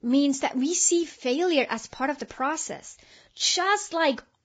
means that we see failure as part of the process. Just like